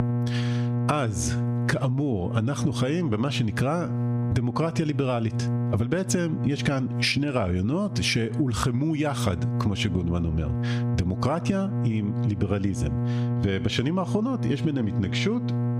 אז, כאמור, אנחנו חיים במה שנקרא דמוקרטיה ליברלית. אבל בעצם יש כאן שני רעיונות שהולחמו יחד, כמו שגודמן אומר. דמוקרטיה עם ליברליזם. ובשנים האחרונות יש ביניהם התנגשות,